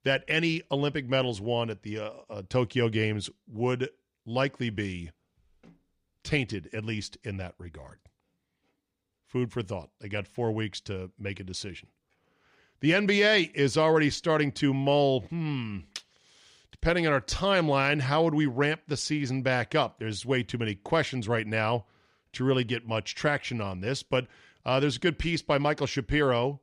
That any Olympic medals won at the uh, uh, Tokyo Games would likely be tainted, at least in that regard. Food for thought. They got four weeks to make a decision. The NBA is already starting to mull. Hmm. Depending on our timeline, how would we ramp the season back up? There's way too many questions right now. To really get much traction on this, but uh, there's a good piece by Michael Shapiro